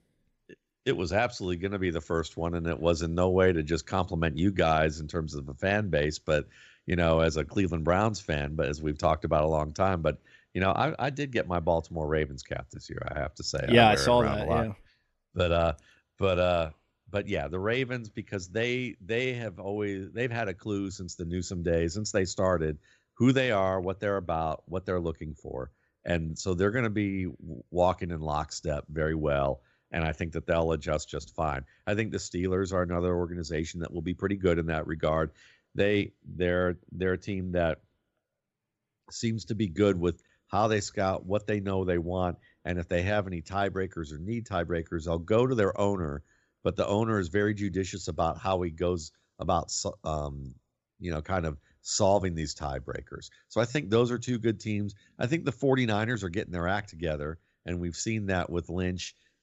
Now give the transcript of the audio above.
It was absolutely going to be the first one, and it was in no way to just compliment you guys in terms of the fan base, but you know, as a Cleveland Browns fan, but as we've talked about a long time, but. You know, I, I did get my Baltimore Ravens cap this year. I have to say, yeah, I, I saw that a yeah. lot. But uh, but uh, but yeah, the Ravens because they they have always they've had a clue since the Newsome days since they started who they are, what they're about, what they're looking for, and so they're going to be walking in lockstep very well. And I think that they'll adjust just fine. I think the Steelers are another organization that will be pretty good in that regard. They they're they're a team that seems to be good with how they scout, what they know they want, and if they have any tiebreakers or need tiebreakers, I'll go to their owner, but the owner is very judicious about how he goes about um, you know kind of solving these tiebreakers. So I think those are two good teams. I think the 49ers are getting their act together and we've seen that with Lynch